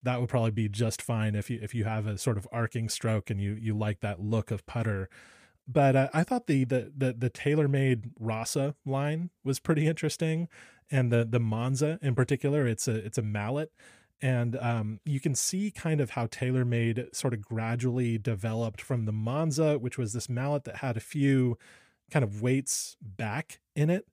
that would probably be just fine if you if you have a sort of arcing stroke and you you like that look of putter. But I thought the, the, the, the tailor-made Rasa line was pretty interesting. And the, the Monza in particular, it's a, it's a mallet. And um, you can see kind of how Taylor made sort of gradually developed from the Monza, which was this mallet that had a few kind of weights back in it